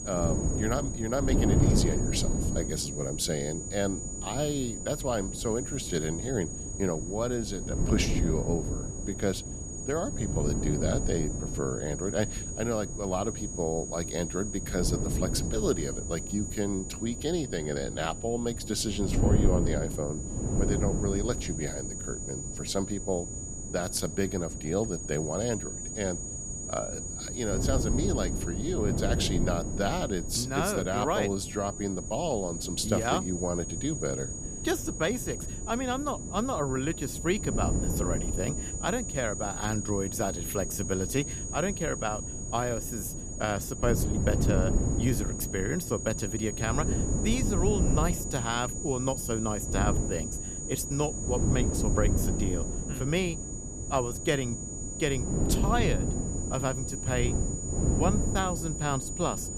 um, you're not you're not making it easy on yourself i guess is what i'm saying and i that's why i'm so interested in hearing you know what is it that pushed you over because there are people that do that they prefer android i i know like a lot of people like android because of the flexibility of it like you can tweak anything in it and apple makes decisions for you on the iphone where they don't really let you behind the curtain and for some people that's a big enough deal that they want android and uh, you know it sounds to me like for you it's actually not that it's, no, it's that apple right. is dropping the ball on some stuff yeah. that you wanted to do better just the basics i mean i'm not i'm not a religious freak about this or anything i don't care about android's added flexibility i don't care about ios's uh, supposedly better user experience or better video camera these are all nice to have or not so nice to have things it's not what makes or breaks a deal hmm. for me i was getting getting tired of having to pay £1,000 plus